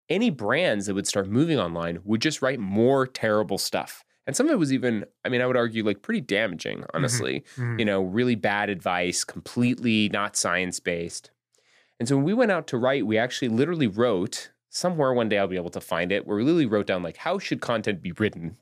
any brands that would start moving online would just write more terrible stuff and some of it was even i mean i would argue like pretty damaging honestly mm-hmm. Mm-hmm. you know really bad advice completely not science based and so when we went out to write we actually literally wrote somewhere one day i'll be able to find it where we literally wrote down like how should content be written